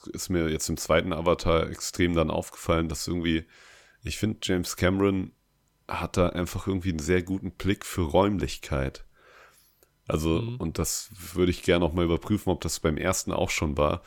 ist mir jetzt im zweiten Avatar extrem dann aufgefallen, dass irgendwie, ich finde, James Cameron hat da einfach irgendwie einen sehr guten Blick für Räumlichkeit. Also mhm. und das würde ich gerne noch mal überprüfen, ob das beim ersten auch schon war,